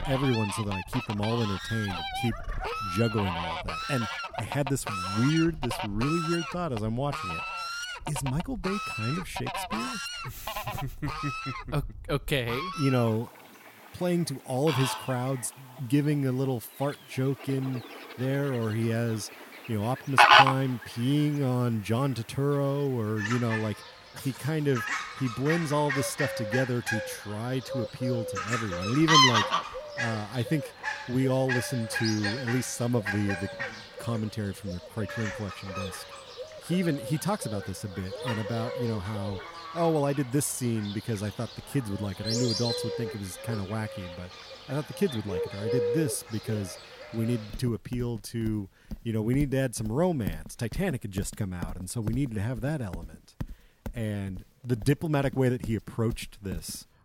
everyone so that I keep them all entertained and keep juggling all of that? And I had this weird, this really weird thought as I'm watching it is Michael Bay kind of Shakespeare? okay. You know, Playing to all of his crowds, giving a little fart joke in there, or he has, you know, Optimus Prime peeing on John Turturro or, you know, like he kind of he blends all of this stuff together to try to appeal to everyone. And even like uh, I think we all listen to at least some of the, the commentary from the Criterion Collection disc. He even he talks about this a bit and about you know how oh well I did this scene because I thought the kids would like it I knew adults would think it was kind of wacky but I thought the kids would like it or I did this because we need to appeal to you know we need to add some romance Titanic had just come out and so we needed to have that element and the diplomatic way that he approached this